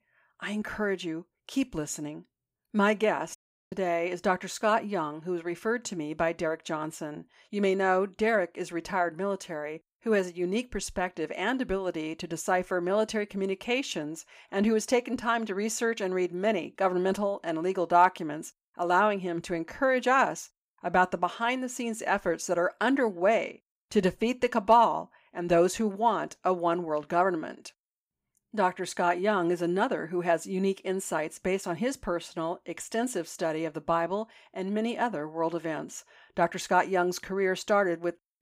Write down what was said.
I encourage you, keep listening. My guest today is Dr. Scott Young, who was referred to me by Derek Johnson. You may know Derek is retired military, who has a unique perspective and ability to decipher military communications, and who has taken time to research and read many governmental and legal documents, allowing him to encourage us about the behind the scenes efforts that are underway to defeat the cabal and those who want a one world government. Dr. Scott Young is another who has unique insights based on his personal, extensive study of the Bible and many other world events. Dr. Scott Young's career started with